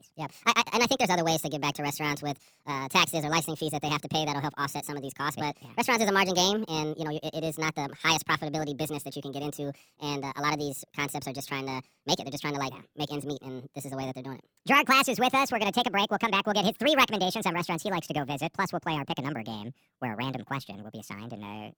Yep. I, I and I think there's other ways to give back to restaurants with uh, taxes or licensing fees that they have to pay. That'll help offset some of these costs. But yeah. restaurants is a margin game, and you know you, it, it is not the highest profitability business that you can get into. And uh, a lot of these concepts are just trying to. Make it. They're just trying to like yeah. make ends meet, and this is the way that they're doing it. Gerard Class is with us. We're gonna take a break. We'll come back. We'll get his three recommendations on restaurants he likes to go visit. Plus, we'll play our pick a number game, where a random question will be assigned, and uh,